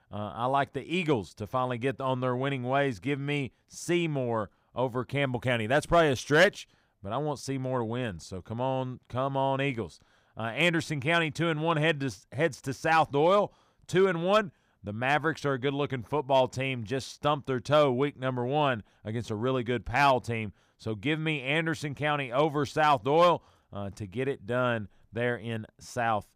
Uh, I like the Eagles to finally get on their winning ways. Give me Seymour over Campbell County. That's probably a stretch, but I want Seymour to win. So come on, come on, Eagles. Uh, Anderson County two and one heads to heads to South Doyle two and one. The Mavericks are a good-looking football team. Just stumped their toe week number one against a really good Powell team. So give me Anderson County over South Doyle uh, to get it done there in South